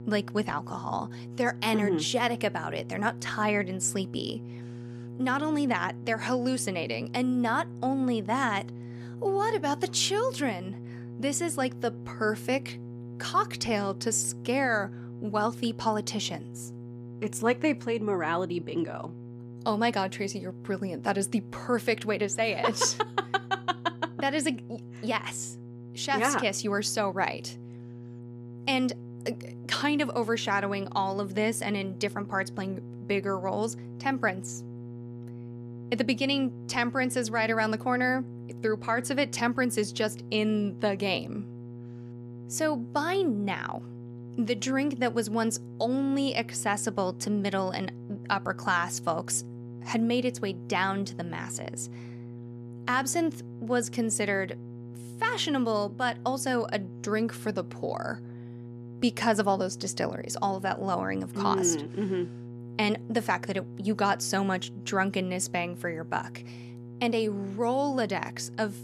Like with alcohol. They're energetic mm. about it. They're not tired and sleepy. Not only that, they're hallucinating. And not only that, what about the children? This is like the perfect cocktail to scare wealthy politicians. It's like they played morality bingo. Oh my God, Tracy, you're brilliant. That is the perfect way to say it. that is a yes. Chef's yeah. kiss, you are so right. And Kind of overshadowing all of this and in different parts playing bigger roles, temperance. At the beginning, temperance is right around the corner. Through parts of it, temperance is just in the game. So by now, the drink that was once only accessible to middle and upper class folks had made its way down to the masses. Absinthe was considered fashionable, but also a drink for the poor. Because of all those distilleries, all of that lowering of cost. Mm, mm-hmm. And the fact that it, you got so much drunkenness bang for your buck. And a Rolodex of